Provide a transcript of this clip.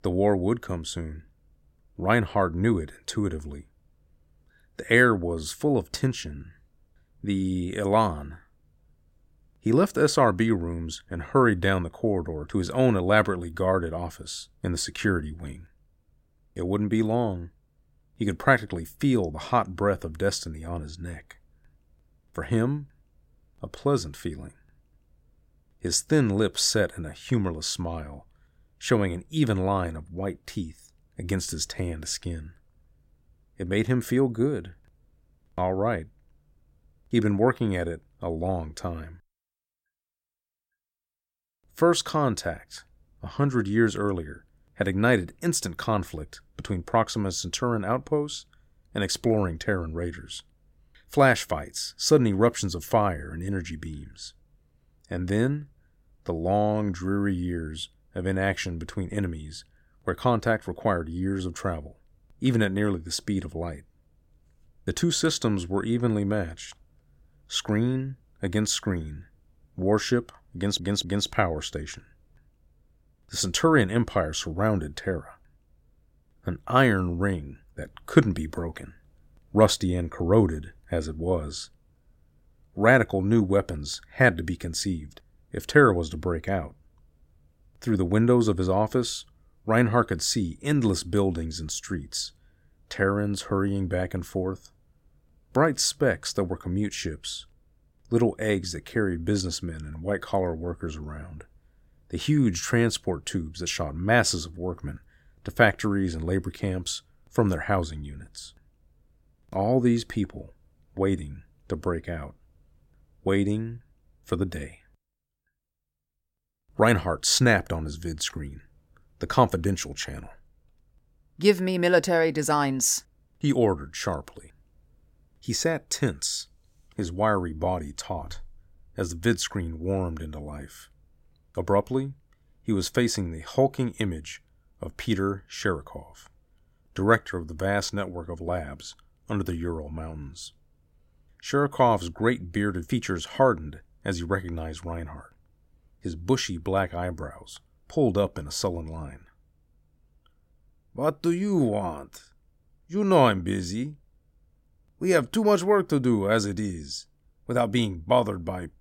The war would come soon. Reinhardt knew it intuitively. The air was full of tension. The Elan. He left the SRB rooms and hurried down the corridor to his own elaborately guarded office in the security wing. It wouldn't be long. He could practically feel the hot breath of destiny on his neck. For him, a pleasant feeling. His thin lips set in a humorless smile, showing an even line of white teeth against his tanned skin. It made him feel good. All right. He'd been working at it a long time. First contact, a hundred years earlier, had ignited instant conflict between proxima centurion outposts and exploring Terran raiders. Flash fights, sudden eruptions of fire and energy beams. And then the long, dreary years of inaction between enemies where contact required years of travel, even at nearly the speed of light. The two systems were evenly matched, screen against screen, warship against power station. The Centurion Empire surrounded Terra. An iron ring that couldn't be broken, rusty and corroded as it was. Radical new weapons had to be conceived if Terra was to break out. Through the windows of his office, Reinhardt could see endless buildings and streets, Terrans hurrying back and forth, bright specks that were commute ships, little eggs that carried businessmen and white collar workers around. The huge transport tubes that shot masses of workmen to factories and labor camps from their housing units. All these people waiting to break out, waiting for the day. Reinhardt snapped on his vidscreen, the confidential channel. Give me military designs, he ordered sharply. He sat tense, his wiry body taut, as the vidscreen warmed into life. Abruptly, he was facing the hulking image of Peter Sherikov, director of the vast network of labs under the Ural Mountains. Sherikov's great bearded features hardened as he recognized Reinhardt, his bushy black eyebrows pulled up in a sullen line. What do you want? You know I'm busy. We have too much work to do as it is, without being bothered by